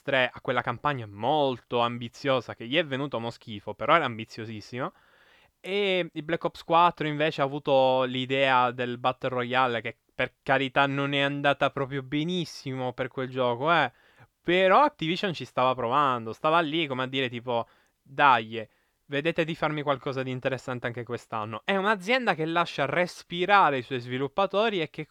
3 ha quella campagna molto ambiziosa che gli è venuto uno schifo, però era ambiziosissima. E il Black Ops 4 invece ha avuto l'idea del Battle Royale che per carità non è andata proprio benissimo per quel gioco, eh. Però Activision ci stava provando, stava lì come a dire tipo dai, vedete di farmi qualcosa di interessante anche quest'anno. È un'azienda che lascia respirare i suoi sviluppatori e che